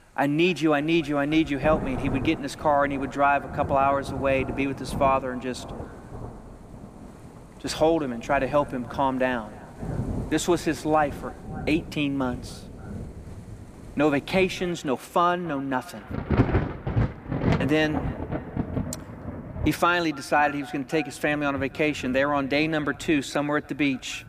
"I need you, I need you, I need you help me." And he would get in his car and he would drive a couple hours away to be with his father and just just hold him and try to help him calm down. This was his life. for. 18 months. No vacations, no fun, no nothing. And then he finally decided he was going to take his family on a vacation. They were on day number two, somewhere at the beach.